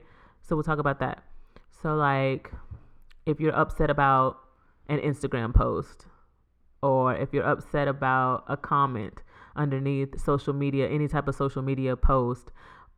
So we'll talk about that. So like if you're upset about an Instagram post or if you're upset about a comment underneath social media, any type of social media post